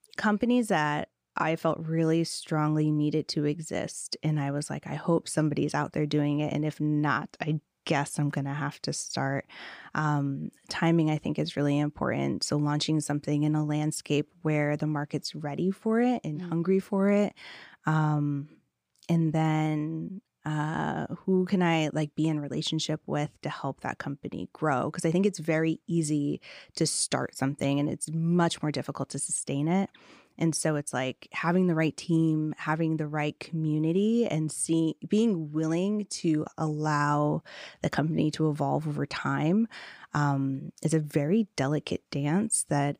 companies that I felt really strongly needed to exist. And I was like, I hope somebody's out there doing it. And if not, I guess I'm going to have to start. Um, timing, I think, is really important. So launching something in a landscape where the market's ready for it and mm-hmm. hungry for it. Um, and then uh, who can I like be in relationship with to help that company grow? Because I think it's very easy to start something, and it's much more difficult to sustain it. And so it's like having the right team, having the right community, and seeing being willing to allow the company to evolve over time um, is a very delicate dance that,